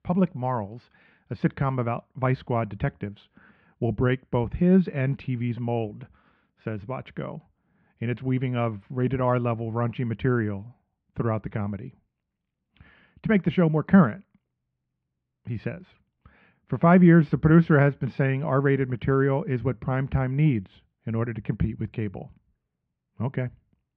*Public Morals*, a sitcom about vice squad detectives, will break both his and TV's mold, says Bochco, in its weaving of rated R-level raunchy material. Throughout the comedy. To make the show more current, he says. For five years, the producer has been saying R rated material is what primetime needs in order to compete with cable. Okay.